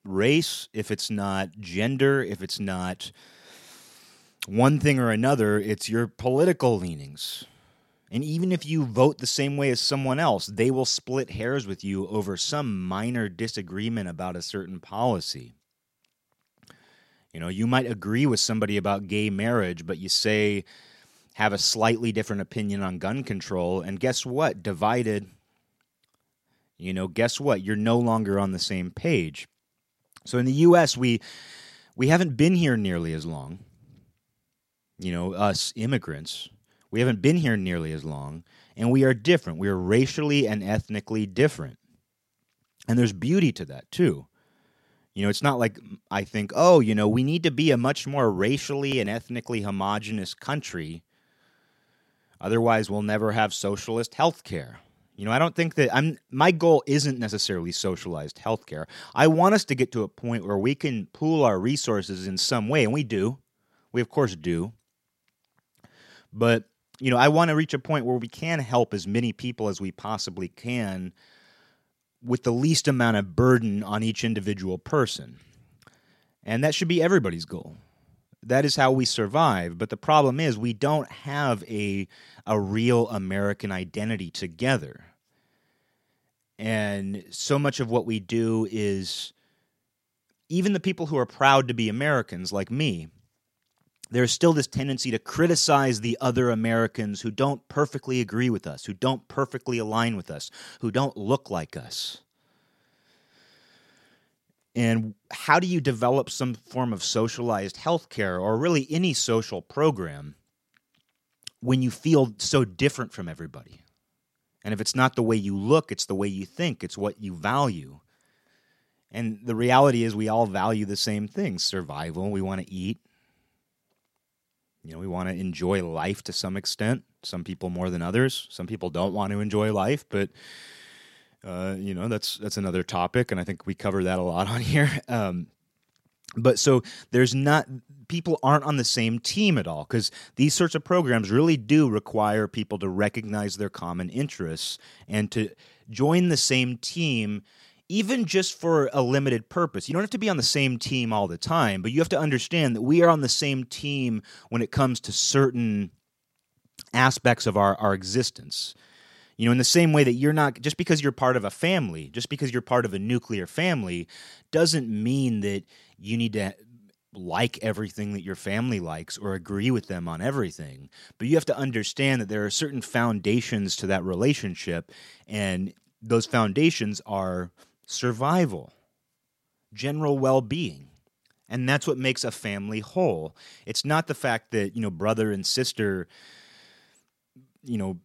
Race, if it's not gender, if it's not one thing or another, it's your political leanings. And even if you vote the same way as someone else, they will split hairs with you over some minor disagreement about a certain policy. You know, you might agree with somebody about gay marriage, but you say have a slightly different opinion on gun control. And guess what? Divided, you know, guess what? You're no longer on the same page. So, in the US, we, we haven't been here nearly as long, you know, us immigrants. We haven't been here nearly as long, and we are different. We are racially and ethnically different. And there's beauty to that, too. You know, it's not like I think, oh, you know, we need to be a much more racially and ethnically homogenous country. Otherwise, we'll never have socialist health care. You know I don't think that I'm my goal isn't necessarily socialized healthcare. I want us to get to a point where we can pool our resources in some way and we do, we of course do. But, you know, I want to reach a point where we can help as many people as we possibly can with the least amount of burden on each individual person. And that should be everybody's goal. That is how we survive. But the problem is, we don't have a, a real American identity together. And so much of what we do is, even the people who are proud to be Americans, like me, there's still this tendency to criticize the other Americans who don't perfectly agree with us, who don't perfectly align with us, who don't look like us and how do you develop some form of socialized health care or really any social program when you feel so different from everybody and if it's not the way you look it's the way you think it's what you value and the reality is we all value the same things survival we want to eat you know we want to enjoy life to some extent some people more than others some people don't want to enjoy life but uh, you know that's that's another topic and i think we cover that a lot on here um, but so there's not people aren't on the same team at all because these sorts of programs really do require people to recognize their common interests and to join the same team even just for a limited purpose you don't have to be on the same team all the time but you have to understand that we are on the same team when it comes to certain aspects of our, our existence you know, in the same way that you're not, just because you're part of a family, just because you're part of a nuclear family, doesn't mean that you need to like everything that your family likes or agree with them on everything. But you have to understand that there are certain foundations to that relationship. And those foundations are survival, general well being. And that's what makes a family whole. It's not the fact that, you know, brother and sister, you know,